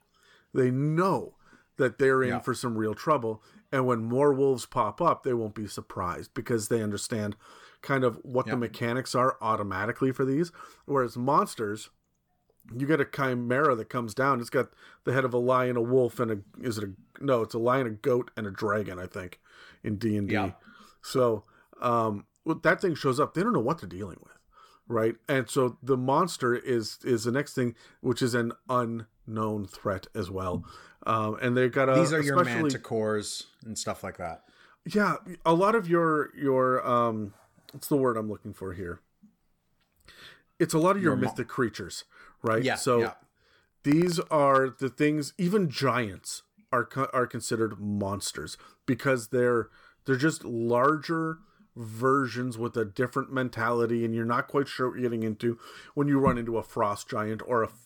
They know that they're in yeah. for some real trouble, and when more wolves pop up, they won't be surprised because they understand kind of what yeah. the mechanics are automatically for these. Whereas monsters. You get a chimera that comes down. It's got the head of a lion, a wolf, and a is it a no? It's a lion, a goat, and a dragon. I think in D anD D. So um, well, that thing shows up. They don't know what they're dealing with, right? And so the monster is is the next thing, which is an unknown threat as well. Mm. Um, and they've got these a... these are your manticores and stuff like that. Yeah, a lot of your your um what's the word I'm looking for here? It's a lot of your, your mythic mo- creatures. Right yeah so yeah. these are the things even giants are are considered monsters because they're they're just larger versions with a different mentality and you're not quite sure what you're getting into when you run into a frost giant or a